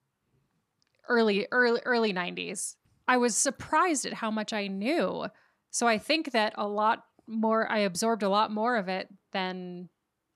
early early early nineties. I was surprised at how much I knew, so I think that a lot more I absorbed a lot more of it than